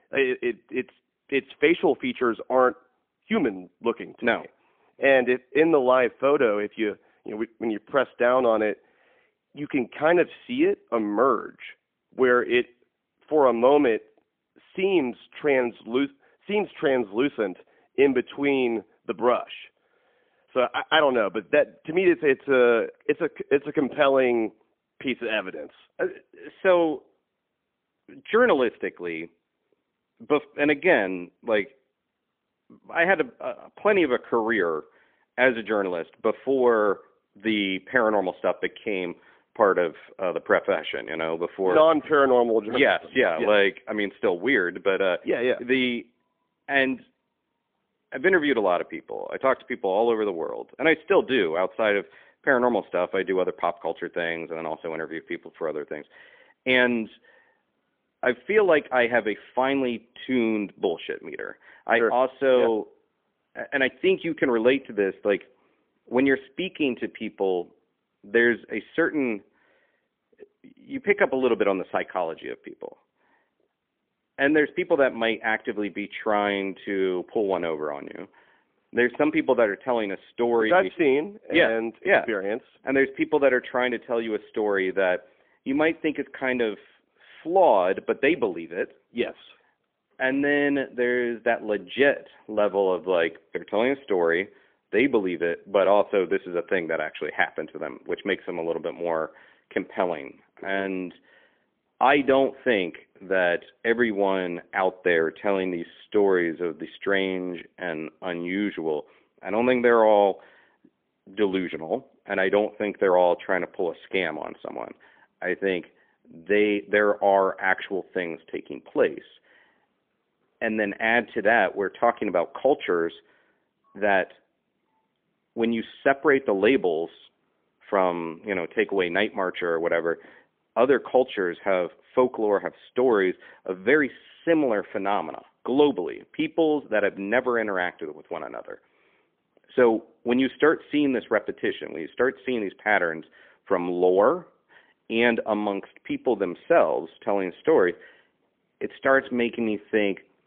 It, it, it's, it's facial features aren't human looking to no. me. And if in the live photo if you you know when you press down on it you can kind of see it emerge where it for a moment, seems translucent. Seems translucent in between the brush. So I, I don't know, but that to me it's it's a it's a it's a compelling piece of evidence. So journalistically, bef- and again, like I had a, a, plenty of a career as a journalist before the paranormal stuff became. Part of uh, the profession, you know, before non paranormal. Yes, yeah, yeah. Like, I mean, still weird, but uh, yeah, yeah. The and I've interviewed a lot of people. I talk to people all over the world, and I still do outside of paranormal stuff. I do other pop culture things, and then also interview people for other things. And I feel like I have a finely tuned bullshit meter. Sure. I also, yeah. and I think you can relate to this. Like when you're speaking to people, there's a certain you pick up a little bit on the psychology of people and there's people that might actively be trying to pull one over on you. There's some people that are telling a story I've seen yeah. and yeah. experienced and there's people that are trying to tell you a story that you might think is kind of flawed but they believe it yes And then there's that legit level of like they're telling a story they believe it but also this is a thing that actually happened to them which makes them a little bit more compelling. And I don't think that everyone out there telling these stories of the strange and unusual, I don't think they're all delusional, and I don't think they're all trying to pull a scam on someone. I think they there are actual things taking place. And then add to that, we're talking about cultures that when you separate the labels from, you know, takeaway night marcher or whatever. Other cultures have folklore, have stories of very similar phenomena globally, peoples that have never interacted with one another. So, when you start seeing this repetition, when you start seeing these patterns from lore and amongst people themselves telling stories, it starts making me think